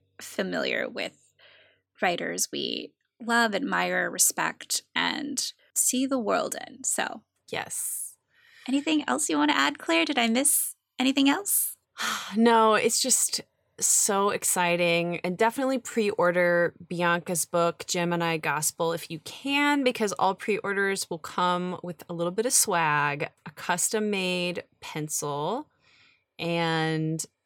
familiar with writers we love, admire, respect, and see the world in. So, yes. Anything else you want to add, Claire? Did I miss anything else? No, it's just. So exciting, and definitely pre order Bianca's book, Gemini Gospel, if you can, because all pre orders will come with a little bit of swag, a custom made pencil, and